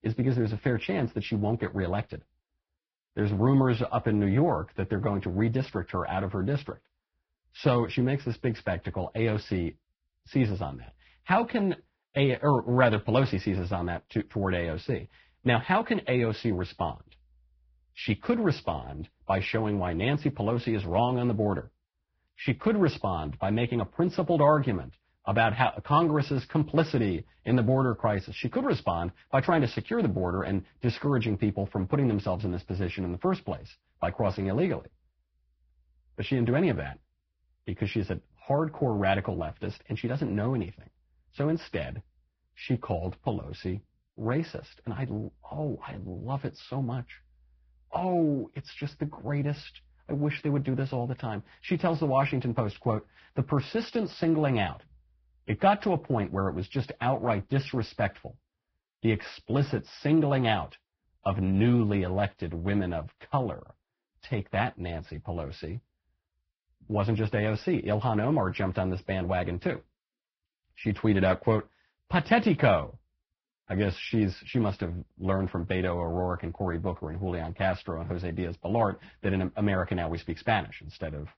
is because there's a fair chance that she won't get reelected. There's rumors up in New York that they're going to redistrict her out of her district. So she makes this big spectacle. AOC seizes on that. How can, a, or rather, Pelosi seizes on that to, toward AOC. Now, how can AOC respond? She could respond by showing why Nancy Pelosi is wrong on the border. She could respond by making a principled argument about how Congress's complicity in the border crisis. She could respond by trying to secure the border and discouraging people from putting themselves in this position in the first place by crossing illegally. But she didn't do any of that because she's a hardcore radical leftist and she doesn't know anything. So instead, she called Pelosi racist. And I, oh, I love it so much. Oh, it's just the greatest. I wish they would do this all the time. She tells the Washington Post, quote, the persistent singling out, it got to a point where it was just outright disrespectful. The explicit singling out of newly elected women of color, take that, Nancy Pelosi, wasn't just AOC. Ilhan Omar jumped on this bandwagon too she tweeted out, quote, patetico. I guess she's, she must have learned from Beto O'Rourke and Cory Booker and Julian Castro and Jose Diaz-Balart that in America now we speak Spanish instead of